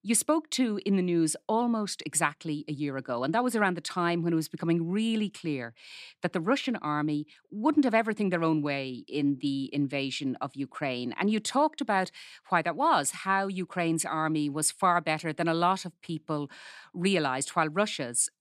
You spoke to in the news almost exactly a year ago, and that was around the time when it was becoming really clear that the Russian army wouldn't have everything their own way in the invasion of Ukraine. And you talked about why that was how Ukraine's army was far better than a lot of people realised, while Russia's